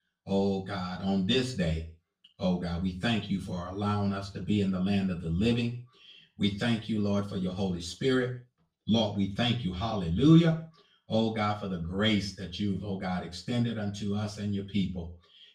oh God, on this day. Oh God, we thank you for allowing us to be in the land of the living. We thank you, Lord, for your Holy Spirit. Lord, we thank you. Hallelujah. Oh God, for the grace that you've, oh God, extended unto us and your people.